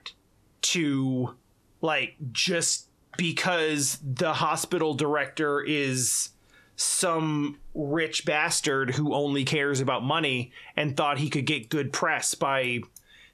to like just because the hospital director is some rich bastard who only cares about money and thought he could get good press by